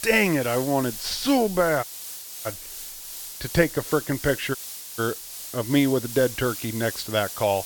dang it, I wanted so bad to take a freaking picture of me with a dead turkey next to that call.